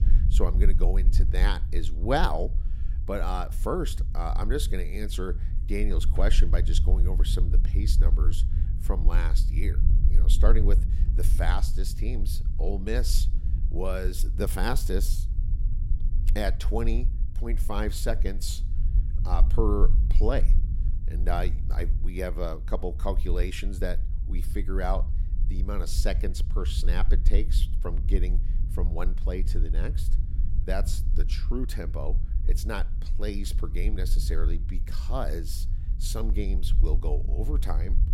So, I'm going to go into that as well. But uh, first, uh, I'm just going to answer Daniel's question by just going over some of the pace numbers. From last year, you know, starting with the fastest teams, Ole Miss was the fastest at twenty point five seconds uh, per play, and I, I, we have a couple calculations that we figure out the amount of seconds per snap it takes from getting from one play to the next. That's the true tempo. It's not plays per game necessarily because some games will go overtime.